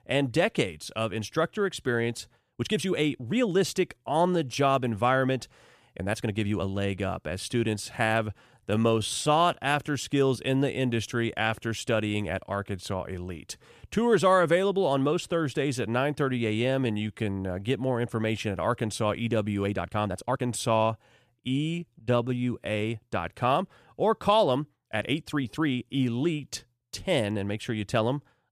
and decades of instructor experience, which gives you a realistic on the job environment. And that's going to give you a leg up as students have the most sought after skills in the industry after studying at Arkansas Elite. Tours are available on most Thursdays at 9 30 a.m., and you can get more information at ArkansasEWA.com. That's arkansawewa.com. Or call them at 833 Elite 10 and make sure you tell them